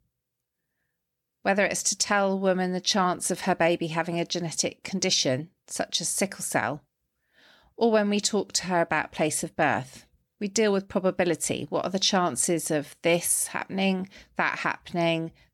whether it's to tell a woman the chance of her baby having a genetic condition, such as sickle cell, or when we talk to her about place of birth. We deal with probability. What are the chances of this happening, that happening,